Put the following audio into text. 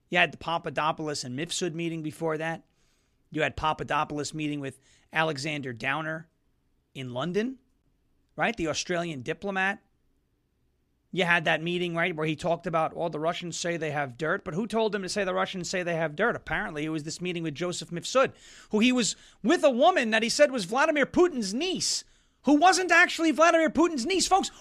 You had the Papadopoulos and Mifsud meeting before that. You had Papadopoulos meeting with Alexander Downer in London, right? The Australian diplomat. You had that meeting, right, where he talked about all oh, the Russians say they have dirt, but who told him to say the Russians say they have dirt? Apparently, it was this meeting with Joseph Mifsud, who he was with a woman that he said was Vladimir Putin's niece, who wasn't actually Vladimir Putin's niece. Folks,